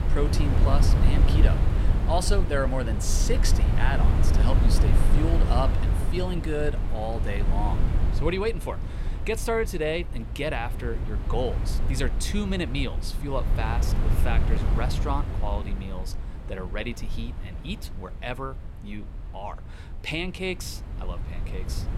Protein Plus, and Keto. Also, there are more than 60 add ons to help you stay fueled up and feeling good all day long. So, what are you waiting for? Get started today and get after your goals. These are two minute meals, fuel up fast with Factor's restaurant quality meals that are ready to heat and eat wherever you are. Are pancakes. I love pancakes